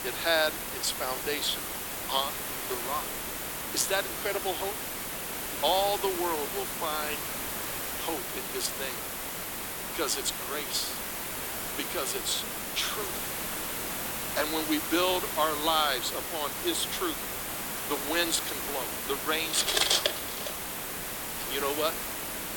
it had its foundation on the rock. Is that incredible hope? All the world will find hope in his name because it's grace, because it's truth. And when we build our lives upon his truth, the winds can blow, the rains can come. And you know what?